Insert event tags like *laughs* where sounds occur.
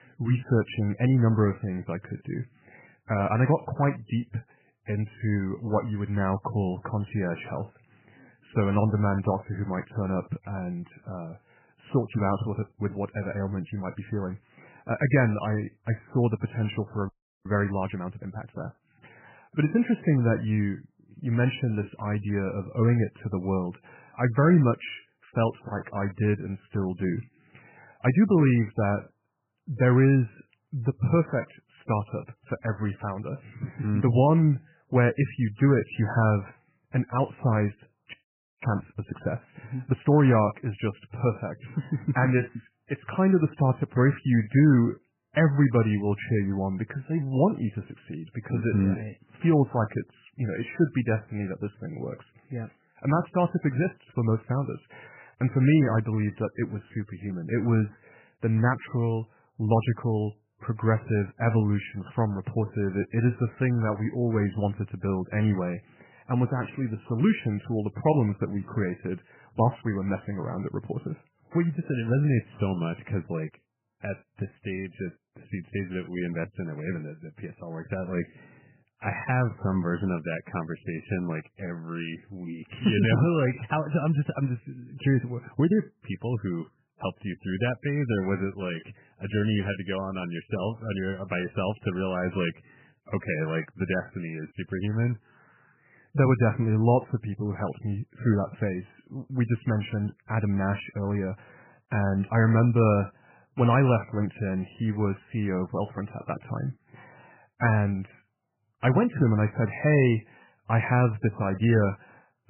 researching any number of things i could do uh, and i got quite deep into what you would now call concierge health so an on-demand doctor who might turn up and uh, sort you out with, it, with whatever ailment you might be feeling uh, again I, I saw the potential for a very large amount of impact there but it's interesting that you you mentioned this idea of owing it to the world i very much felt like i did and still do i do believe that there is the perfect startup for every founder mm-hmm. the one where if you do it you have an outsized chance of success mm-hmm. the story arc is just perfect *laughs* and it's it's kind of the startup where if you do everybody will cheer you on because they want you to succeed because it, right. it feels like it's you know it should be destiny that this thing works yeah and that startup exists for most founders and for me I believed that it was superhuman it was the natural logical progressive evolution from reportive it, it is the thing that we always wanted to build anyway and was actually the solution to all the problems that we created whilst we were messing around at reportive well you just said it resonates so much because like at this stage at of- the seed stage that we invest in a wave and that the psl works out like i have some version of that conversation like every week you know *laughs* *laughs* like how so i'm just i'm just curious were, were there people who helped you through that phase or was it like a journey you had to go on on yourself on your by yourself to realize like okay like the destiny is superhuman there were definitely lots of people who helped me through that phase we just mentioned adam nash earlier and i remember when I left LinkedIn, he was CEO of Wealthfront at that time. And I went to him and I said, hey, I have this idea